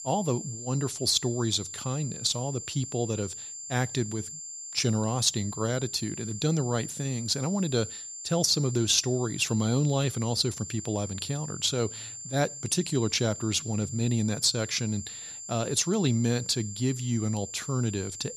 all the wonderful stories of kindness, all the people that have acted with generosity and gratitude, and they've done the right things. And I wanted to tell some of those stories from my own life and also from people i've encountered so that particular chapter is one of many in that section and uh, it's really meant to give you an alternative to